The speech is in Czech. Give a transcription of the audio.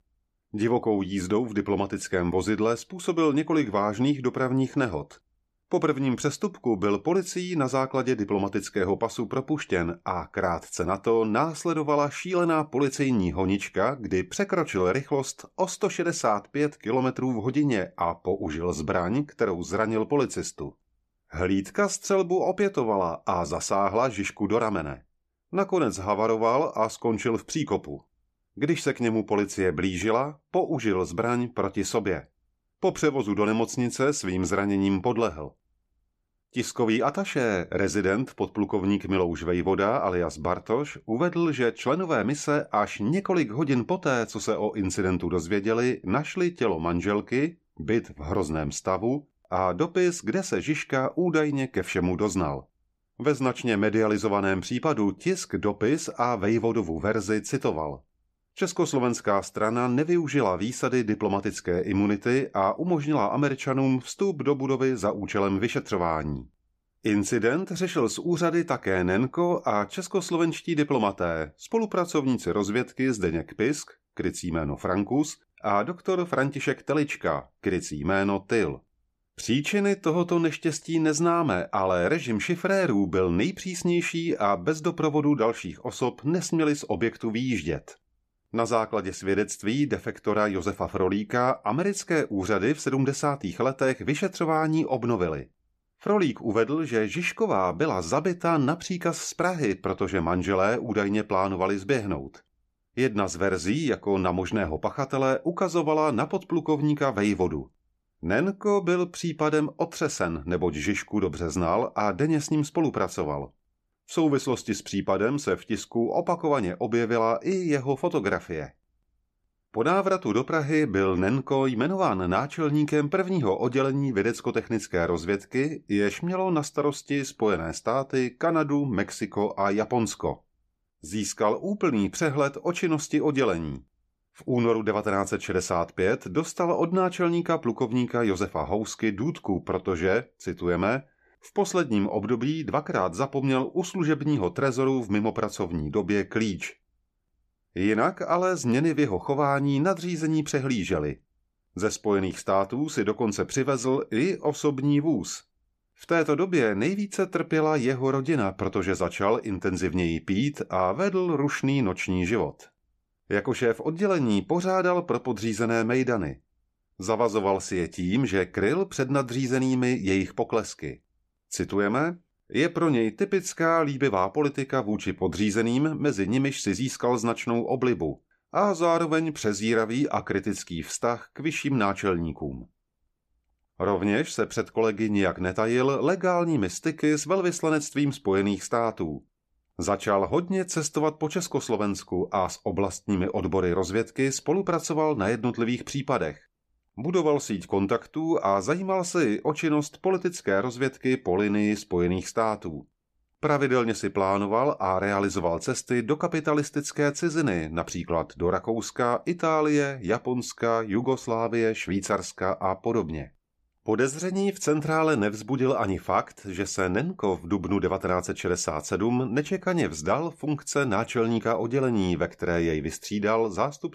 Divokou jízdou v diplomatickém vozidle způsobil několik vážných dopravních nehod, po prvním přestupku byl policií na základě diplomatického pasu propuštěn a krátce na to následovala šílená policejní honička, kdy překročil rychlost o 165 km v hodině a použil zbraň, kterou zranil policistu. Hlídka střelbu opětovala a zasáhla Žižku do ramene. Nakonec havaroval a skončil v příkopu. Když se k němu policie blížila, použil zbraň proti sobě. Po převozu do nemocnice svým zraněním podlehl. Tiskový ataše, rezident podplukovník Milouš Vejvoda alias Bartoš, uvedl, že členové mise až několik hodin poté, co se o incidentu dozvěděli, našli tělo manželky, byt v hrozném stavu a dopis, kde se Žižka údajně ke všemu doznal. Ve značně medializovaném případu tisk, dopis a Vejvodovu verzi citoval. Československá strana nevyužila výsady diplomatické imunity a umožnila američanům vstup do budovy za účelem vyšetřování. Incident řešil z úřady také Nenko a českoslovenští diplomaté, spolupracovníci rozvědky Zdeněk Pisk, krycí jméno Frankus, a doktor František Telička, krycí jméno Tyl. Příčiny tohoto neštěstí neznáme, ale režim šifrérů byl nejpřísnější a bez doprovodu dalších osob nesměli z objektu výjíždět. Na základě svědectví defektora Josefa Frolíka americké úřady v 70. letech vyšetřování obnovily. Frolík uvedl, že Žižková byla zabita na příkaz z Prahy, protože manželé údajně plánovali zběhnout. Jedna z verzí jako na možného pachatele ukazovala na podplukovníka Vejvodu. Nenko byl případem otřesen, neboť Žižku dobře znal a denně s ním spolupracoval. V souvislosti s případem se v tisku opakovaně objevila i jeho fotografie. Po návratu do Prahy byl Nenko jmenován náčelníkem prvního oddělení vědecko-technické rozvědky, jež mělo na starosti Spojené státy, Kanadu, Mexiko a Japonsko. Získal úplný přehled o činnosti oddělení. V únoru 1965 dostal od náčelníka plukovníka Josefa Housky důdku, protože, citujeme, v posledním období dvakrát zapomněl u služebního trezoru v mimopracovní době klíč. Jinak ale změny v jeho chování nadřízení přehlížely. Ze Spojených států si dokonce přivezl i osobní vůz. V této době nejvíce trpěla jeho rodina, protože začal intenzivněji pít a vedl rušný noční život. Jako v oddělení pořádal pro podřízené mejdany. Zavazoval si je tím, že kryl před nadřízenými jejich poklesky. Citujeme, je pro něj typická líbivá politika vůči podřízeným, mezi nimiž si získal značnou oblibu a zároveň přezíravý a kritický vztah k vyšším náčelníkům. Rovněž se před kolegy nijak netajil legálními styky s velvyslanectvím Spojených států. Začal hodně cestovat po Československu a s oblastními odbory rozvědky spolupracoval na jednotlivých případech, Budoval síť kontaktů a zajímal se i o činnost politické rozvědky po linii Spojených států. Pravidelně si plánoval a realizoval cesty do kapitalistické ciziny, například do Rakouska, Itálie, Japonska, Jugoslávie, Švýcarska a podobně. Podezření v centrále nevzbudil ani fakt, že se Nenko v dubnu 1967 nečekaně vzdal funkce náčelníka oddělení, ve které jej vystřídal